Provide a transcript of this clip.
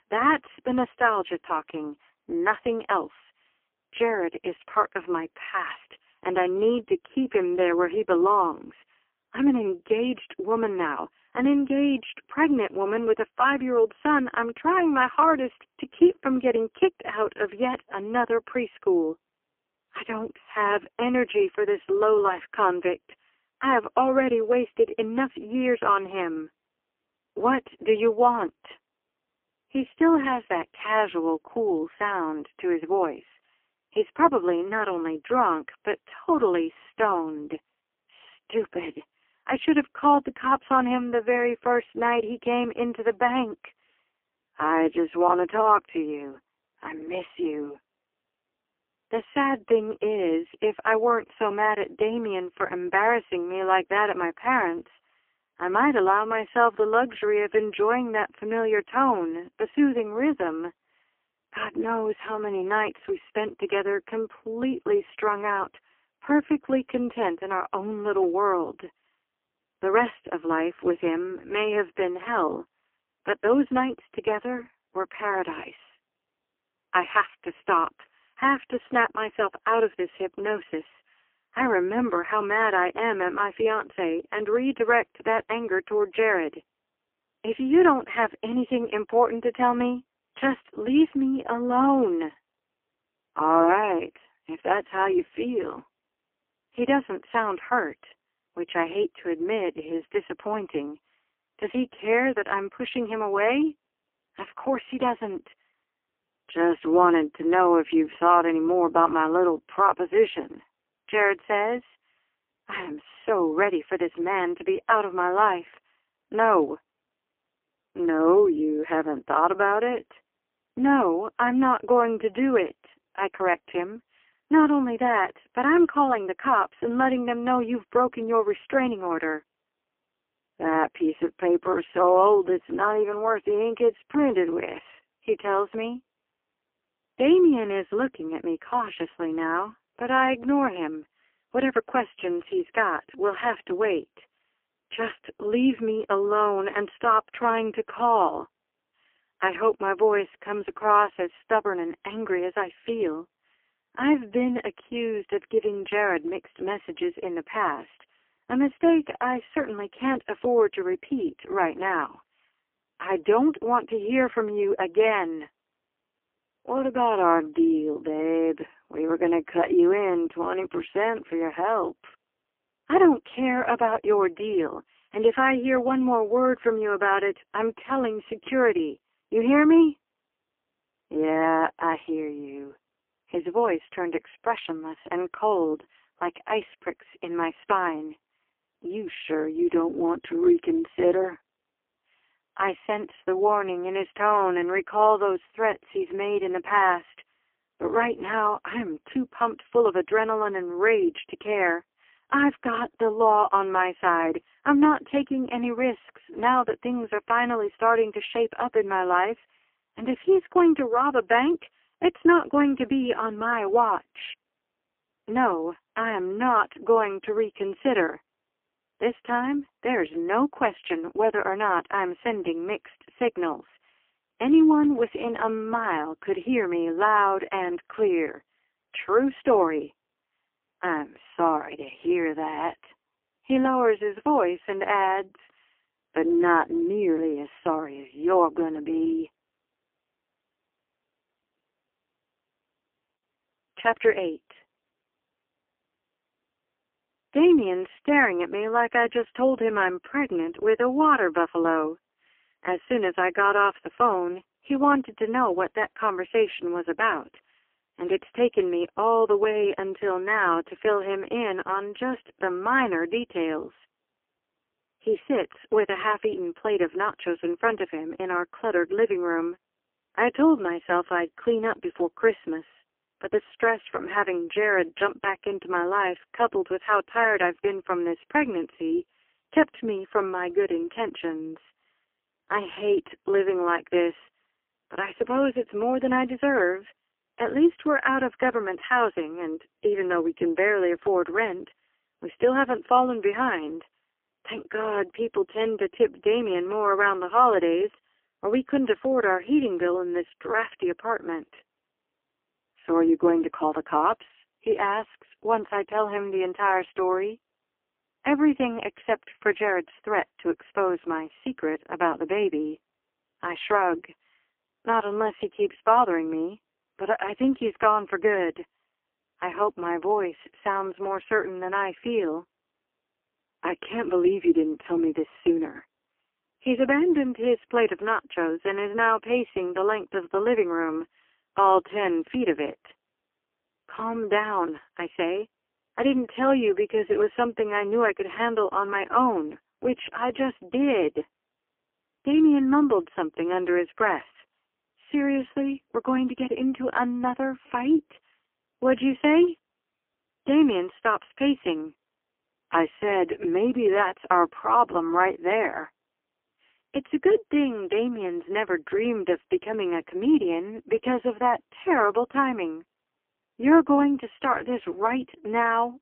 that's the nostalgia talking, nothing else. Jared is part of my past, and I need to keep him there where he belongs. I'm an engaged woman now, an engaged pregnant woman with a five year old son I'm trying my hardest to keep from getting kicked out of yet another preschool. I don't have energy for this low life convict. I have already wasted enough years on him. What do you want? He still has that casual, cool sound to his voice. He's probably not only drunk, but totally stoned. Stupid. I should have called the cops on him the very first night he came into the bank. I just want to talk to you. I miss you. The sad thing is, if I weren't so mad at Damien for embarrassing me like that at my parents, I might allow myself the luxury of enjoying that familiar tone, the soothing rhythm. God knows how many nights we spent together completely strung out, perfectly content in our own little world. The rest of life with him may have been hell, but those nights together were paradise. I have to stop, have to snap myself out of this hypnosis. I remember how mad I am at my fiance and redirect that anger toward Jared. If you don't have anything important to tell me, just leave me alone. All right, if that's how you feel. He doesn't sound hurt. Which I hate to admit is disappointing. Does he care that I'm pushing him away? Of course he doesn't. Just wanted to know if you've thought any more about my little proposition, Jared says. I am so ready for this man to be out of my life. No. No, you haven't thought about it? No, I'm not going to do it, I correct him not only that but i'm calling the cops and letting them know you've broken your restraining order that piece of paper is so old it's not even worth the ink it's printed with he tells me. damien is looking at me cautiously now but i ignore him whatever questions he's got we'll have to wait just leave me alone and stop trying to call i hope my voice comes across as stubborn and angry as i feel. I've been accused of giving Jared mixed messages in the past, a mistake I certainly can't afford to repeat right now. I don't want to hear from you again. What about our deal, babe? We were going to cut you in twenty percent for your help. I don't care about your deal, and if I hear one more word from you about it, I'm telling security. You hear me? Yeah, I hear you. His voice turned expressionless and cold, like ice pricks in my spine. You sure you don't want to reconsider? I sense the warning in his tone and recall those threats he's made in the past. But right now I'm too pumped full of adrenaline and rage to care. I've got the law on my side. I'm not taking any risks now that things are finally starting to shape up in my life. And if he's going to rob a bank. It's not going to be on my watch." No, I am not going to reconsider. This time there's no question whether or not I'm sending mixed signals. Anyone within a mile could hear me loud and clear. "True story." "I'm sorry to hear that." He lowers his voice and adds, "but not nearly as sorry as you're going to be." Chapter 8 Damien's staring at me like I just told him I'm pregnant with a water buffalo. As soon as I got off the phone, he wanted to know what that conversation was about, and it's taken me all the way until now to fill him in on just the minor details. He sits with a half eaten plate of nachos in front of him in our cluttered living room. I told myself I'd clean up before Christmas. But the stress from having Jared jump back into my life, coupled with how tired I've been from this pregnancy, kept me from my good intentions. I hate living like this, but I suppose it's more than I deserve. At least we're out of government housing, and even though we can barely afford rent, we still haven't fallen behind. Thank God people tend to tip Damien more around the holidays, or we couldn't afford our heating bill in this draughty apartment. So, are you going to call the cops? he asks once I tell him the entire story. Everything except for Jared's threat to expose my secret about the baby. I shrug. Not unless he keeps bothering me, but I think he's gone for good. I hope my voice sounds more certain than I feel. I can't believe you didn't tell me this sooner. He's abandoned his plate of nachos and is now pacing the length of the living room. All ten feet of it. Calm down, I say. I didn't tell you because it was something I knew I could handle on my own, which I just did. Damien mumbled something under his breath. Seriously, we're going to get into another fight? What'd you say? Damien stops pacing. I said, maybe that's our problem right there. It's a good thing Damien's never dreamed of becoming a comedian because of that terrible timing. You're going to start this right now